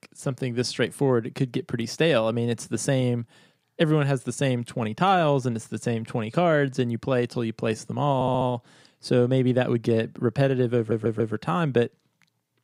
something this straightforward, it could get pretty stale. I mean, it's the same, everyone has the same 20 tiles and it's the same 20 cards, and you play till you place them all. So maybe that would get repetitive over time, but